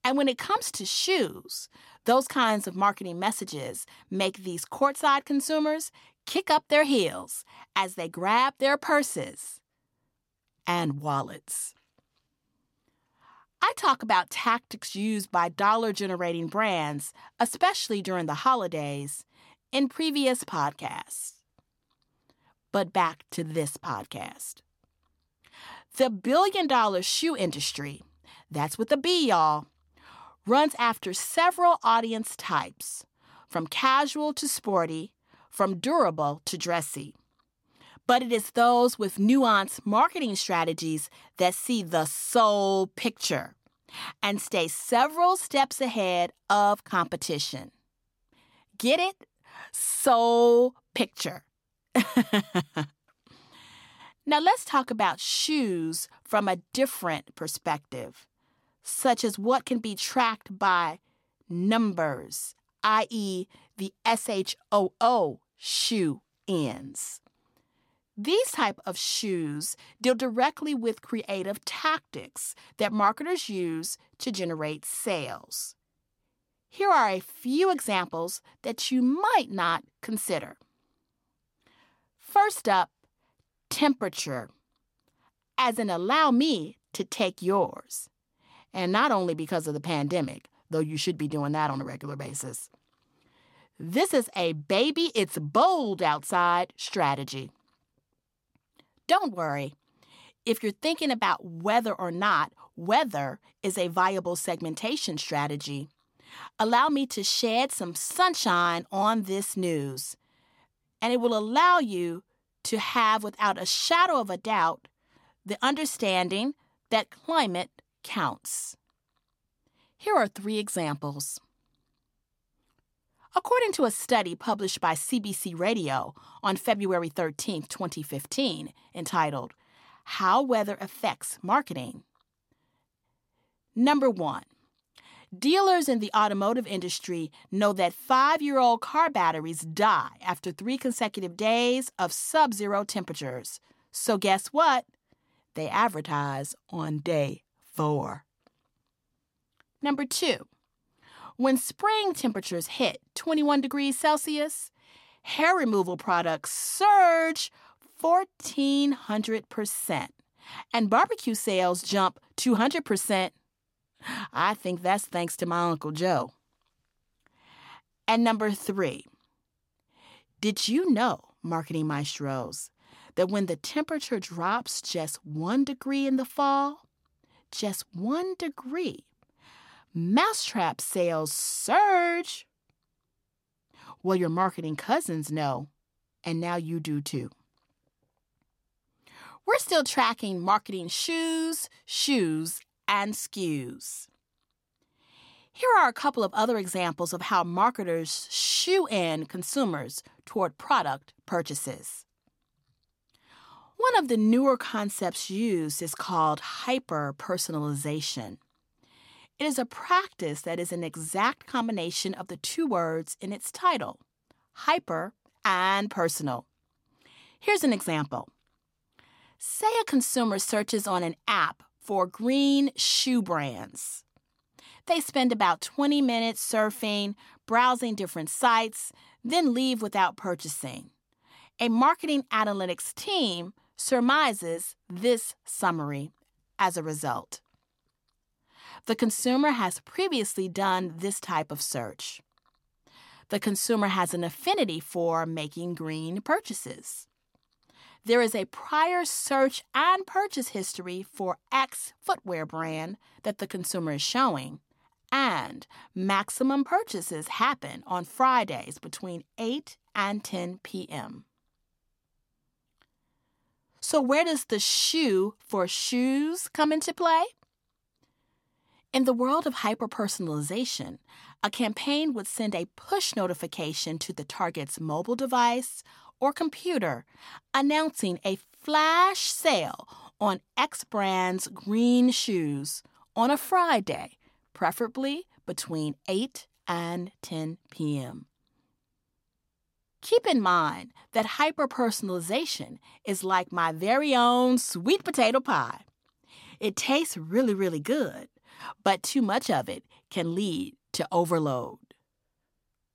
And when it comes to shoes, those kinds of marketing messages make these courtside consumers kick up their heels as they grab their purses and wallets. I talk about tactics used by dollar-generating brands, especially during the holidays, in previous podcasts. But back to this podcast: the billion-dollar shoe industry—that's with a B, y'all. Runs after several audience types, from casual to sporty, from durable to dressy. But it is those with nuanced marketing strategies that see the sole picture and stay several steps ahead of competition. Get it? Soul picture. now let's talk about shoes from a different perspective. Such as what can be tracked by numbers, i.e., the S H O O shoe ends. These type of shoes deal directly with creative tactics that marketers use to generate sales. Here are a few examples that you might not consider. First up, temperature, as in allow me to take yours. And not only because of the pandemic, though you should be doing that on a regular basis. This is a baby, it's bold outside strategy. Don't worry. If you're thinking about whether or not weather is a viable segmentation strategy, allow me to shed some sunshine on this news. And it will allow you to have, without a shadow of a doubt, the understanding that climate. Counts. Here are three examples. According to a study published by CBC Radio on February 13, 2015, entitled How Weather Affects Marketing, number one, dealers in the automotive industry know that five year old car batteries die after three consecutive days of sub zero temperatures. So guess what? They advertise on day. Four. Number two, when spring temperatures hit twenty-one degrees Celsius, hair removal products surge fourteen hundred percent, and barbecue sales jump two hundred percent. I think that's thanks to my uncle Joe. And number three, did you know, marketing maestros, that when the temperature drops just one degree in the fall? Just one degree. Mousetrap sales surge. Well, your marketing cousins know, and now you do too. We're still tracking marketing shoes, shoes, and skews. Here are a couple of other examples of how marketers shoe in consumers toward product purchases. One of the newer concepts used is called hyper personalization. It is a practice that is an exact combination of the two words in its title hyper and personal. Here's an example say a consumer searches on an app for green shoe brands. They spend about 20 minutes surfing, browsing different sites, then leave without purchasing. A marketing analytics team Surmises this summary as a result. The consumer has previously done this type of search. The consumer has an affinity for making green purchases. There is a prior search and purchase history for X footwear brand that the consumer is showing, and maximum purchases happen on Fridays between 8 and 10 p.m so where does the shoe for shoes come into play in the world of hyperpersonalization a campaign would send a push notification to the target's mobile device or computer announcing a flash sale on x brand's green shoes on a friday preferably between 8 and 10 p.m Keep in mind that hyper personalization is like my very own sweet potato pie. It tastes really, really good, but too much of it can lead to overload.